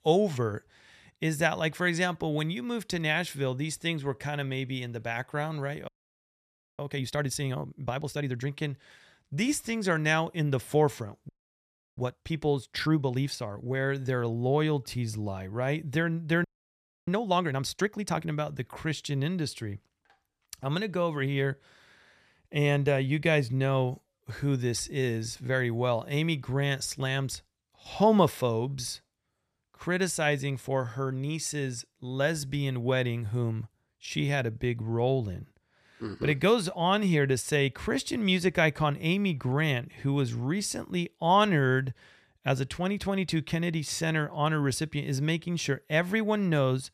over is that, like, for example, when you moved to Nashville, these things were kind of maybe in the background, right? Okay, you started seeing, oh, Bible study, they're drinking. These things are now in the forefront, what people's true beliefs are, where their loyalties lie, right? They're, they're no longer, and I'm strictly talking about the Christian industry. I'm going to go over here, and uh, you guys know who this is very well. Amy Grant slams homophobes, criticizing for her niece's lesbian wedding, whom she had a big role in. Mm-hmm. But it goes on here to say Christian music icon Amy Grant, who was recently honored as a 2022 Kennedy Center honor recipient, is making sure everyone knows